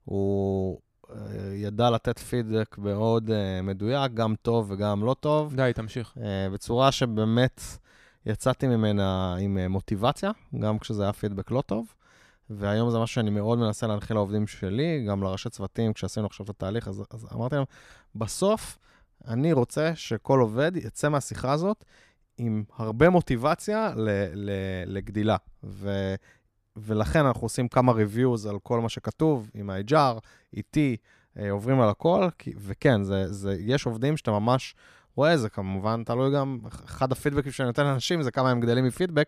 הוא ידע לתת פידבק מאוד מדויק, גם טוב וגם לא טוב. די, תמשיך. בצורה שבאמת יצאתי ממנה עם מוטיבציה, גם כשזה היה פידבק לא טוב. והיום זה משהו שאני מאוד מנסה להנחיל לעובדים שלי, גם לראשי צוותים, כשעשינו עכשיו את התהליך, אז, אז אמרתי להם, בסוף אני רוצה שכל עובד יצא מהשיחה הזאת עם הרבה מוטיבציה ל, ל, לגדילה. ו, ולכן אנחנו עושים כמה ריוויוז על כל מה שכתוב, עם ה-hr, איטי, עוברים על הכל, כי, וכן, זה, זה, יש עובדים שאתה ממש... רואה, זה כמובן תלוי גם, אחד הפידבקים שאני נותן לאנשים זה כמה הם גדלים